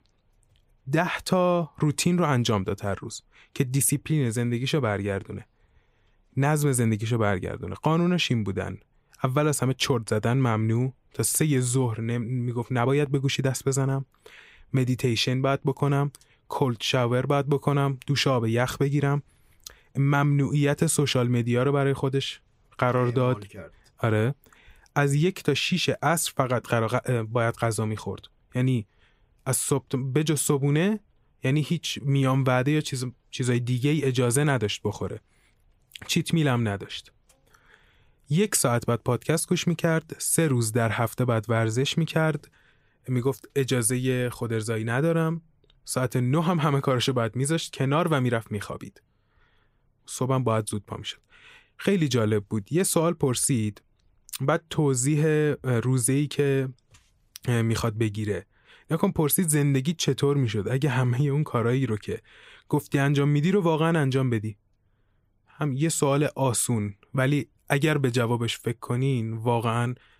ده تا روتین رو انجام داد هر روز که دیسیپلین زندگیشو برگردونه نظم زندگیشو برگردونه قانونش این بودن اول از همه چرد زدن ممنوع تا سه ظهر نم... میگفت نباید بگوشی دست بزنم مدیتیشن باید بکنم کولت شاور باید بکنم دوش آب یخ بگیرم ممنوعیت سوشال مدیا رو برای خودش قرار داد کرد. آره. از یک تا شیش اصر فقط باید غذا میخورد یعنی از صبت... بجا صبونه یعنی هیچ میان وعده یا چیز... چیزای دیگه ای اجازه نداشت بخوره چیت میلم نداشت یک ساعت بعد پادکست گوش میکرد سه روز در هفته بعد ورزش میکرد میگفت اجازه خودرزایی ندارم ساعت نه هم همه کارشو بعد میذاشت کنار و میرفت میخوابید صبحم باید زود پا میشد خیلی جالب بود یه سوال پرسید بعد توضیح روزی که میخواد بگیره یا پرسید زندگی چطور میشد اگه همه اون کارایی رو که گفتی انجام میدی رو واقعا انجام بدی هم یه سوال آسون ولی اگر به جوابش فکر کنین واقعا